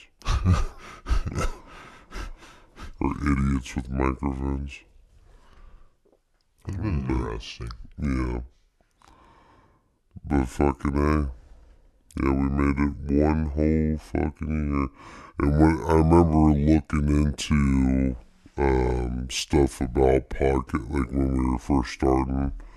or idiots with microphones that has been but, interesting yeah but fucking a yeah, we made it one whole fucking year. And when I remember looking into um, stuff about podcast, like when we were first starting,